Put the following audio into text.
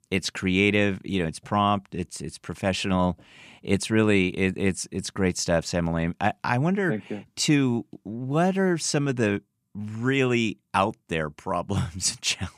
it's creative you know it's prompt it's it's professional it's really it, it's it's great stuff samuel i, I wonder too what are some of the Really out there problems and